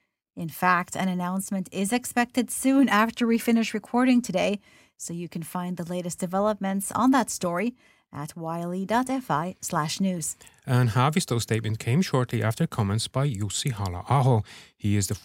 In fact, an announcement is expected soon after we finish recording today. So you can find the latest developments on that story at wiley.fi news. And Havisto's statement came shortly after comments by Jussi Hala aho He is the